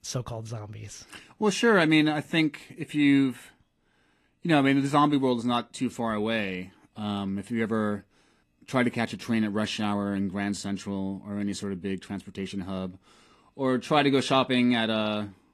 so-called zombies. Well, sure. I mean, I think if you've, you know, I mean, the zombie world is not too far away. Um, if you ever try to catch a train at rush hour in Grand Central or any sort of big transportation hub, or try to go shopping at a